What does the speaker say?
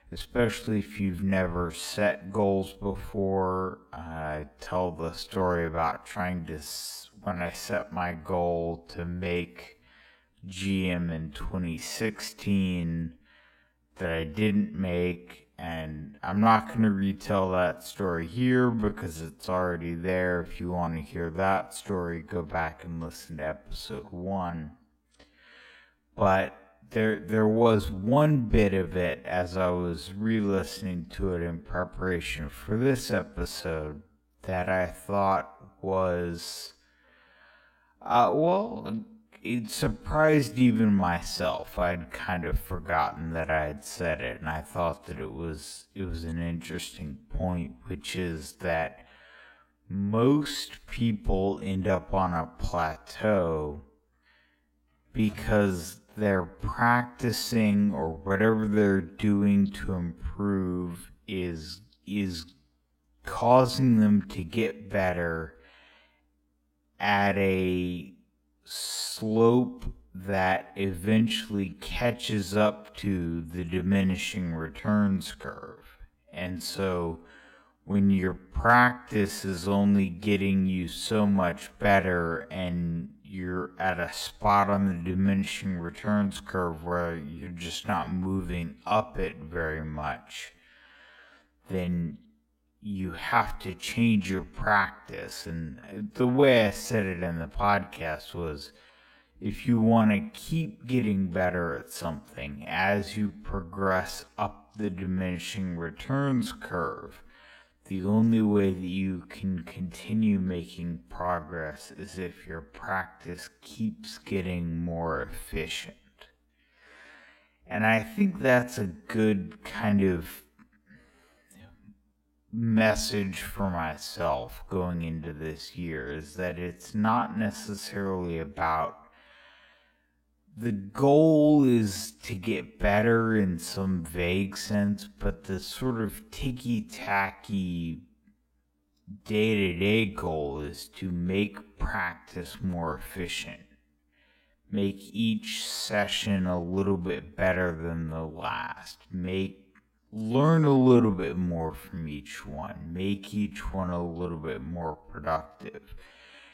especially if you've never set goals before. Uh, I tell the story about trying to, s- when I set my goal to make GM in 2016, that I didn't make. And I'm not going to retell that story here because it's already there. If you want to hear that story, go back and listen to episode one. But there, there, was one bit of it as I was re-listening to it in preparation for this episode that I thought was, uh, well, it surprised even myself. I'd kind of forgotten that I'd said it, and I thought that it was, it was an interesting point, which is that most people end up on a plateau because their practicing or whatever they're doing to improve is is causing them to get better at a. Slope that eventually catches up to the diminishing returns curve. And so when your practice is only getting you so much better and you're at a spot on the diminishing returns curve where you're just not moving up it very much, then you have to change your practice. And the way I said it in the podcast was if you want to keep getting better at something as you progress up the diminishing returns curve, the only way that you can continue making progress is if your practice keeps getting more efficient. And I think that's a good kind of Message for myself going into this year is that it's not necessarily about the goal is to get better in some vague sense, but the sort of ticky tacky day to day goal is to make practice more efficient, make each session a little bit better than the last, make learn a little bit more from each one, make each one a little bit more productive.